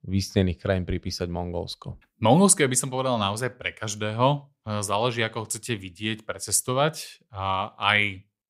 vystených krajín pripísať Mongolsko. Mongolsko by som povedal naozaj pre každého, záleží ako chcete vidieť, precestovať a aj